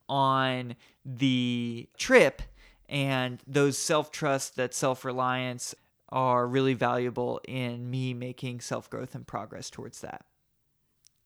on the trip and those self-trust that self-reliance are really valuable in me making self-growth and progress towards that